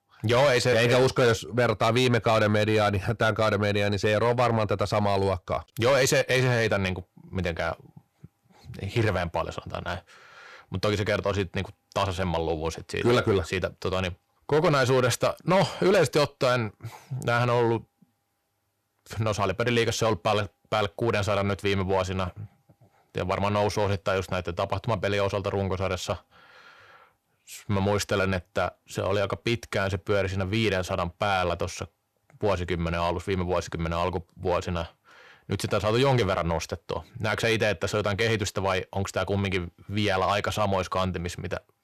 Joo, ei se, eikä ei, usko, jos vertaa viime kauden mediaa niin tämän kauden mediaa, niin se ero on varmaan tätä samaa luokkaa. Joo, ei se, ei se heitä niin mitenkään, ei hirveän paljon sanotaan näin mutta toki se kertoo tasasemman niinku tasaisemman luvun siitä, kyllä, kyllä. siitä totani, kokonaisuudesta. No yleisesti ottaen, näähän on ollut, no on ollut päälle, päälle, 600 nyt viime vuosina, ja varmaan nousu osittain just näiden tapahtumapelien osalta runkosarjassa. Sitten mä muistelen, että se oli aika pitkään, se pyöri siinä 500 päällä tuossa vuosikymmenen alussa, viime vuosikymmenen alkuvuosina – nyt sitä on saatu jonkin verran nostettua. Näetkö se itse, että se on jotain kehitystä vai onko tämä kumminkin vielä aika kantimissa, mitä,